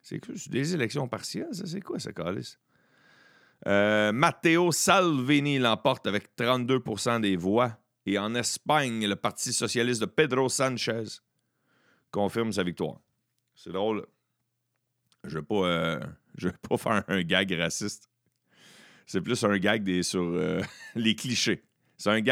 c'est que des élections partielles, ça, c'est quoi, ça calise? Euh, Matteo Salvini l'emporte avec 32 des voix. Et en Espagne, le Parti socialiste de Pedro Sanchez confirme sa victoire. C'est drôle. Je ne pas euh, vais pas faire un gag raciste. C'est plus un gag des, sur euh, les clichés. C'est un